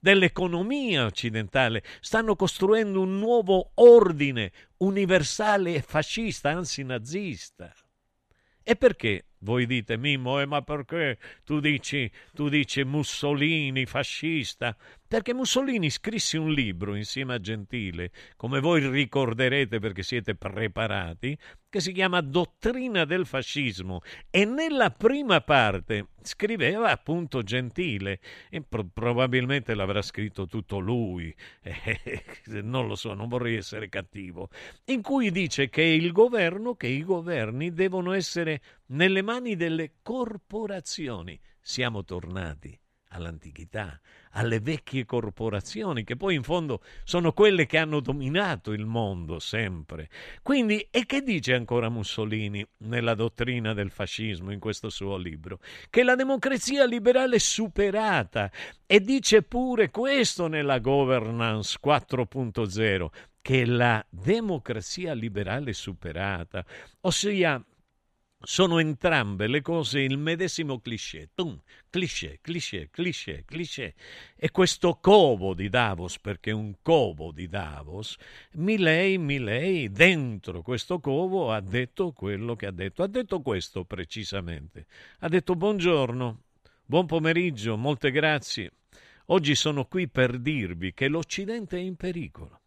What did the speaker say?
dell'economia occidentale, stanno costruendo un nuovo ordine universale e fascista, anzi nazista? E perché? Voi dite, Mimmo, eh, ma perché tu dici, tu dici Mussolini fascista? Perché Mussolini scrisse un libro insieme a Gentile, come voi ricorderete perché siete preparati, che si chiama Dottrina del fascismo. E nella prima parte scriveva appunto Gentile, e pro- probabilmente l'avrà scritto tutto lui, eh, non lo so, non vorrei essere cattivo, in cui dice che il governo, che i governi devono essere nelle mani delle corporazioni, siamo tornati all'antichità, alle vecchie corporazioni, che poi in fondo sono quelle che hanno dominato il mondo, sempre. Quindi, e che dice ancora Mussolini nella dottrina del fascismo in questo suo libro? Che la democrazia liberale è superata, e dice pure questo nella governance 4.0: che la democrazia liberale è superata, ossia. Sono entrambe le cose il medesimo cliché. Tum, cliché, cliché, cliché, cliché. E questo covo di Davos, perché un covo di Davos mi lei, mi lei dentro questo covo ha detto quello che ha detto, ha detto questo precisamente. Ha detto buongiorno, buon pomeriggio, molte grazie. Oggi sono qui per dirvi che l'occidente è in pericolo.